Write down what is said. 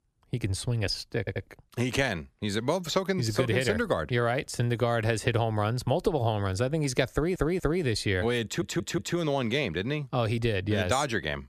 he can swing a stick. He can. He's above. So can the. He's a good hitter. You're right. Syndergaard has hit home runs, multiple home runs. I think he's got three this year. Well, he had two in the one game, didn't he? Oh, he did. Yes, in the Dodger game.